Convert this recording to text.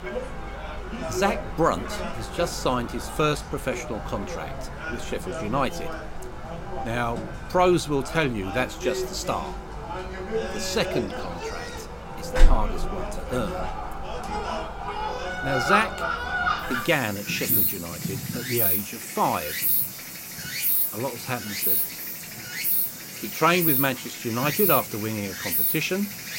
Zach Brunt has just signed his first professional contract with Sheffield United. Now, pros will tell you that's just the start. The second contract is the hardest one to earn. Now, Zach began at Sheffield United at the age of five, a lot has happened since. He trained with Manchester United after winning a competition